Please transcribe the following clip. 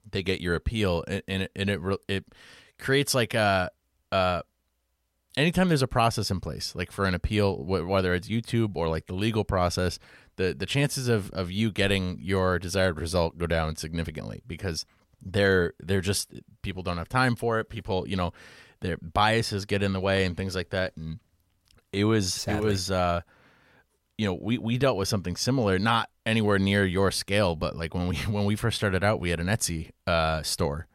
they get your appeal and and it and it, it creates like a uh, anytime there's a process in place like for an appeal whether it's YouTube or like the legal process the the chances of, of you getting your desired result go down significantly because they they're just people don't have time for it people you know their biases get in the way and things like that and it was Sadly. it was uh you know, we, we dealt with something similar, not anywhere near your scale, but like when we, when we first started out we had an Etsy uh, store